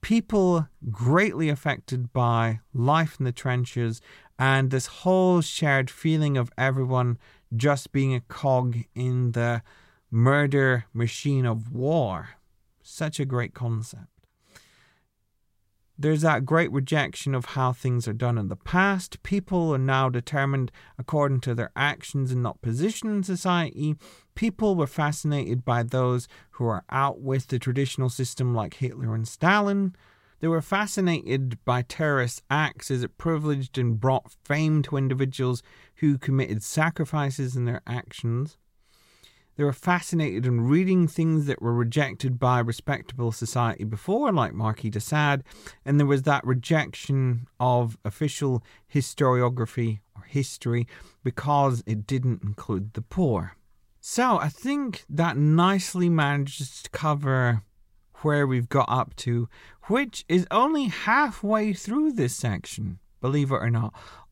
People greatly affected by life in the trenches. And this whole shared feeling of everyone just being a cog in the murder machine of war. Such a great concept. There's that great rejection of how things are done in the past. People are now determined according to their actions and not position in society. People were fascinated by those who are out with the traditional system, like Hitler and Stalin they were fascinated by terrorist acts as it privileged and brought fame to individuals who committed sacrifices in their actions. they were fascinated in reading things that were rejected by respectable society before like marquis de sade and there was that rejection of official historiography or history because it didn't include the poor. so i think that nicely managed to cover. Where we've got up to, which is only halfway through this section, believe it or not.